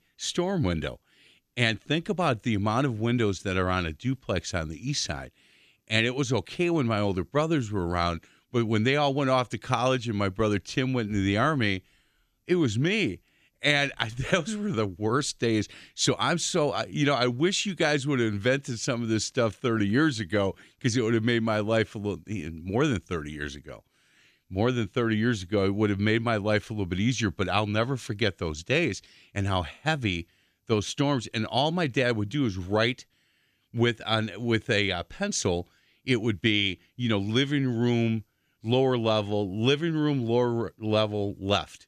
storm window. And think about the amount of windows that are on a duplex on the east side. And it was okay when my older brothers were around, but when they all went off to college and my brother Tim went into the army, it was me, and I, those were the worst days. So I'm so you know I wish you guys would have invented some of this stuff thirty years ago because it would have made my life a little more than thirty years ago, more than thirty years ago it would have made my life a little bit easier. But I'll never forget those days and how heavy those storms. And all my dad would do is write with on with a uh, pencil. It would be, you know, living room, lower level, living room, lower level, left.